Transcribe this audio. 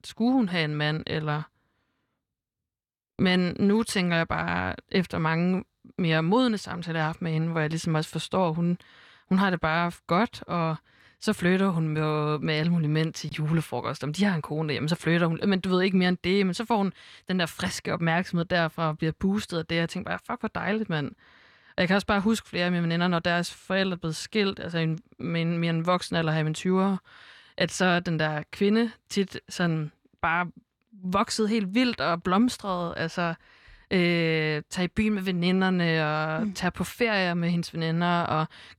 skulle hun have en mand, eller... Men nu tænker jeg bare, efter mange mere modne samtaler, jeg har haft med hende, hvor jeg ligesom også forstår, hun, hun har det bare godt, og så flytter hun med, med alle mulige mænd til julefrokost. Om de har en kone jamen så flytter hun. Men du ved ikke mere end det, men så får hun den der friske opmærksomhed derfra, og bliver boostet af det, og jeg tænker bare, fuck hvor dejligt, mand jeg kan også bare huske flere af mine veninder, når deres forældre blev skilt, altså med en, med en, med en voksen eller en 20'er, at så er den der kvinde tit sådan bare vokset helt vildt og blomstret, altså øh, tage i byen med veninderne og tager tage på ferie med hendes veninder og